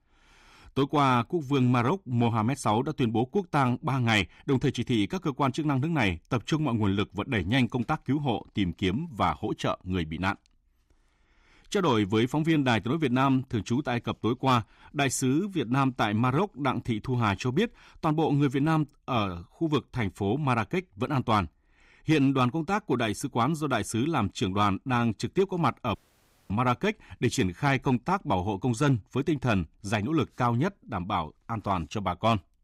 Tối qua, quốc vương Maroc Mohamed VI đã tuyên bố quốc tang 3 ngày, đồng thời chỉ thị các cơ quan chức năng nước này tập trung mọi nguồn lực vận đẩy nhanh công tác cứu hộ, tìm kiếm và hỗ trợ người bị nạn. Trao đổi với phóng viên Đài tiếng nói Việt Nam thường trú tại Ai Cập tối qua, Đại sứ Việt Nam tại Maroc Đặng Thị Thu Hà cho biết toàn bộ người Việt Nam ở khu vực thành phố Marrakech vẫn an toàn, Hiện đoàn công tác của Đại sứ quán do Đại sứ làm trưởng đoàn đang trực tiếp có mặt ở Marrakech để triển khai công tác bảo hộ công dân với tinh thần giải nỗ lực cao nhất đảm bảo an toàn cho bà con.